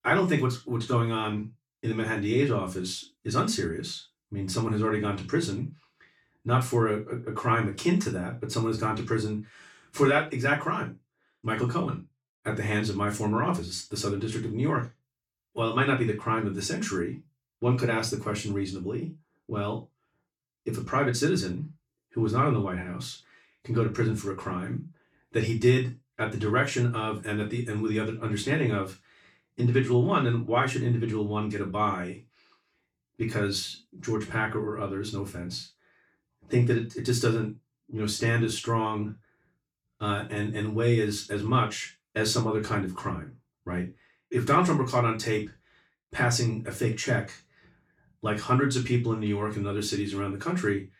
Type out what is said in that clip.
I don't think what's what's going on in the Manhattan DA's office is unserious. I mean, someone has already gone to prison, not for a, a crime akin to that, but someone has gone to prison for that exact crime, Michael Cohen, at the hands of my former office, the Southern District of New York while it might not be the crime of the century, one could ask the question reasonably, well, if a private citizen who was not in the White House can go to prison for a crime that he did at the direction of and at the and with the other understanding of individual one, then why should individual one get a buy because George Packer or others, no offense, think that it, it just doesn't you know stand as strong uh, and, and weigh as, as much as some other kind of crime, right? If Donald Trump were caught on tape passing a fake check, like hundreds of people in New York and other cities around the country